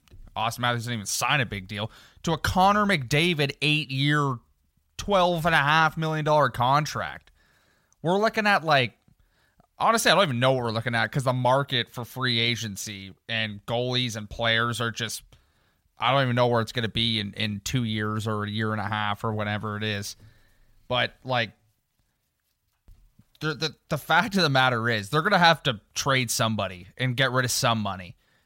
Austin Matthews didn't even sign a big deal to a Connor McDavid eight-year, twelve and a half million dollar contract. We're looking at like, honestly, I don't even know what we're looking at because the market for free agency and goalies and players are just. I don't even know where it's going to be in, in two years or a year and a half or whatever it is. But, like, the the fact of the matter is, they're going to have to trade somebody and get rid of some money